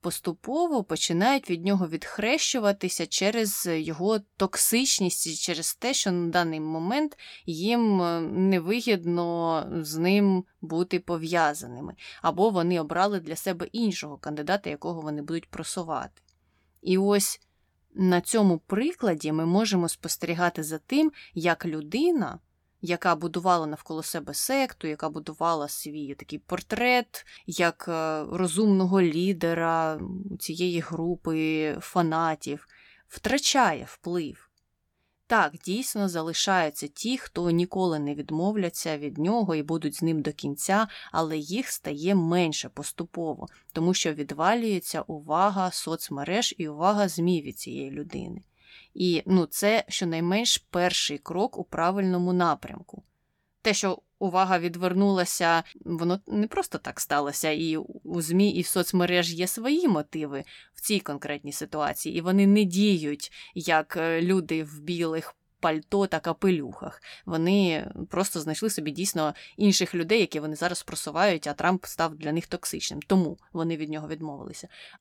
поступово починають від нього відхрещуватися через його токсичність, і через те, що на даний момент їм невигідно з ним бути пов'язаними. Або вони обрали для себе іншого кандидата, якого вони будуть просувати. І ось на цьому прикладі ми можемо спостерігати за тим, як людина. Яка будувала навколо себе секту, яка будувала свій такий портрет як розумного лідера цієї групи фанатів, втрачає вплив. Так, дійсно залишаються ті, хто ніколи не відмовляться від нього і будуть з ним до кінця, але їх стає менше поступово, тому що відвалюється увага соцмереж і увага ЗМІ від цієї людини. І ну, це що найменш перший крок у правильному напрямку. Те, що увага відвернулася, воно не просто так сталося, і у ЗМІ і в соцмережі є свої мотиви в цій конкретній ситуації, і вони не діють як люди в білих. Пальто та капелюхах. Вони просто знайшли собі дійсно інших людей, які вони зараз просувають, а Трамп став для них токсичним, тому вони від нього відмовилися.